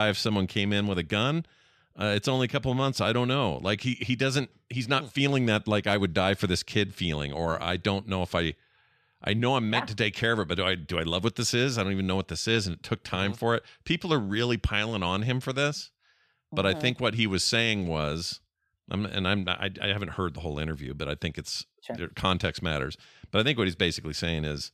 if someone came in with a gun. Uh, it's only a couple of months. I don't know like he he doesn't he's not feeling that like I would die for this kid feeling or I don't know if i I know I'm meant to take care of it, but do i do I love what this is? I don't even know what this is, and it took time mm-hmm. for it. People are really piling on him for this, but okay. I think what he was saying was I'm, and I'm. I, I haven't heard the whole interview, but I think it's sure. context matters. But I think what he's basically saying is,